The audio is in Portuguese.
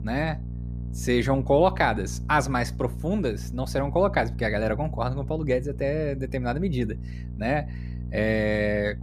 né, sejam colocadas. As mais profundas não serão colocadas, porque a galera concorda com o Paulo Guedes até determinada medida, né? É,